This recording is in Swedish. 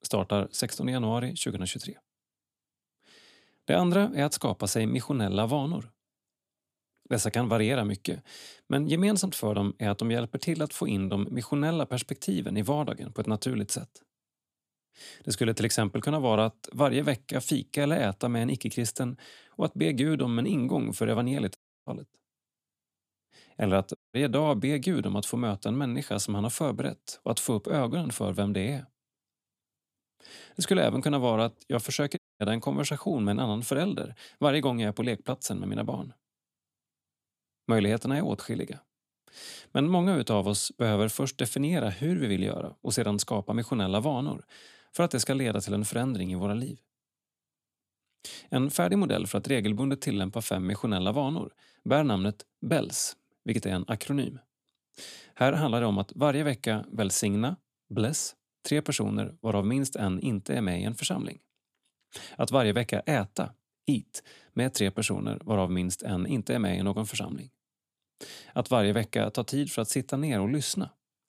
startar 16 januari 2023. Det andra är att skapa sig missionella vanor. Dessa kan variera mycket, men gemensamt för dem är att de hjälper till att få in de missionella perspektiven i vardagen på ett naturligt sätt. Det skulle till exempel kunna vara att varje vecka fika eller äta med en icke-kristen och att be Gud om en ingång för evangeliet samtalet eller att varje dag be Gud om att få möta en människa som han har förberett och att få upp ögonen för vem det är. Det skulle även kunna vara att jag försöker inleda en konversation med en annan förälder varje gång jag är på lekplatsen med mina barn. Möjligheterna är åtskilliga. Men många av oss behöver först definiera hur vi vill göra och sedan skapa missionella vanor för att det ska leda till en förändring i våra liv. En färdig modell för att regelbundet tillämpa fem missionella vanor bär namnet Bells vilket är en akronym. Här handlar det om att varje vecka välsigna, bless, tre personer varav minst en inte är med i en församling. Att varje vecka äta, eat, med tre personer varav minst en inte är med i någon församling. Att varje vecka ta tid för att sitta ner och lyssna,